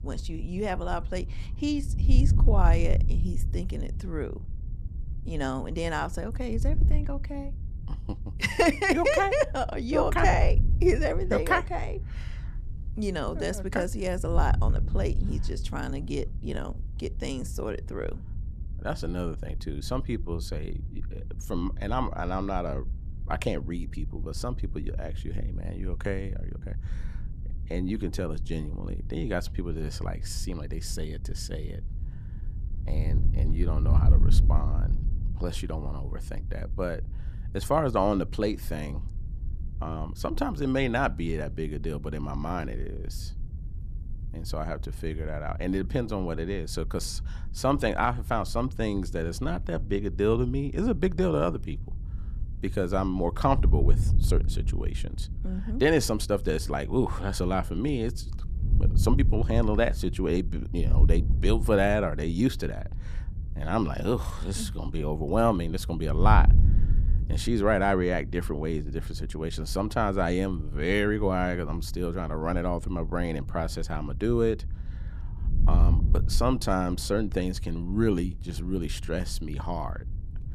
Once you, you have a lot of play, he's he's quiet and he's thinking it through. You know, and then I'll say, "Okay, is everything okay? you okay? Are you, you okay? okay? Is everything You're okay?" okay? okay. You know, that's because he has a lot on the plate, and he's just trying to get you know get things sorted through. That's another thing too. Some people say, from and I'm and I'm not a I can't read people, but some people you ask you, hey man, you okay? Are you okay? And you can tell us genuinely. Then you got some people that just like seem like they say it to say it, and and you don't know how to respond. Plus, you don't want to overthink that. But as far as the on the plate thing. Um, sometimes it may not be that big a deal, but in my mind it is, and so I have to figure that out. And it depends on what it is. So, because something I have found some things that it's not that big a deal to me It's a big deal to other people because I'm more comfortable with certain situations. Mm-hmm. Then there's some stuff that's like, ooh, that's a lot for me. It's some people handle that situation. You know, they built for that or they used to that, and I'm like, oh, this is gonna be overwhelming. This is gonna be a lot. And she's right. I react different ways in different situations. Sometimes I am very quiet because I'm still trying to run it all through my brain and process how I'm gonna do it. Um, but sometimes certain things can really, just really stress me hard.